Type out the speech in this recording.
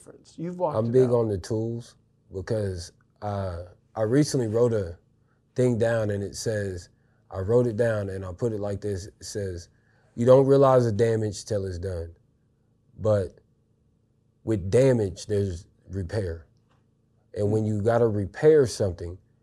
you've watched i'm it big out. on the tools because uh, i recently wrote a thing down and it says i wrote it down and i'll put it like this it says you don't realize the damage till it's done but with damage there's repair and when you got to repair something